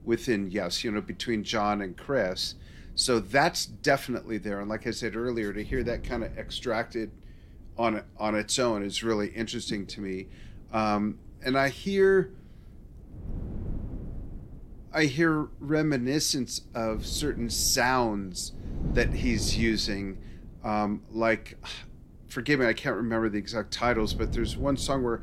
within Yes, you know, between John and Chris. So that's definitely there. And like I said earlier, to hear that kind of extracted on on its own is really interesting to me. Um, and I hear I hear reminiscence of certain sounds that he's using um like forgive me, I can't remember the exact titles, but there's one song where